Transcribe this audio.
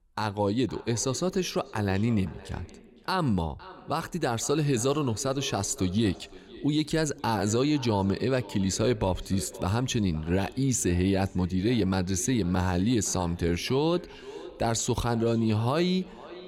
عقاید و احساساتش را علنی نمی کرد اما وقتی در سال 1961 او یکی از اعضای جامعه و کلیسای باپتیست و همچنین رئیس هیئت مدیره مدرسه محلی سامتر شد در سخنرانی های